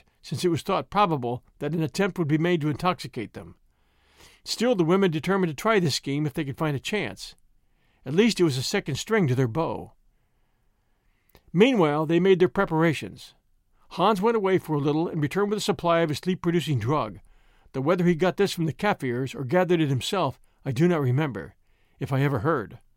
since it was thought probable that an attempt would be made to intoxicate them. Still, the women determined to try this scheme if they could find a chance. At least it was a second string to their bow meanwhile they made their preparations. hans went away for a little and returned with a supply of a sleep producing drug, though whether he got this from the kaffirs or gathered it himself i do not remember, if i ever heard.